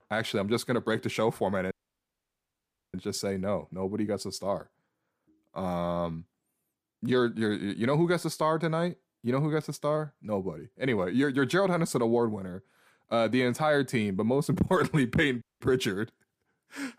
actually i'm just gonna break the show format and just say no nobody gets a star um you're you're you know who gets a star tonight you know who gets a star nobody anyway you're, you're gerald Henderson award winner uh the entire team but most importantly payne pritchard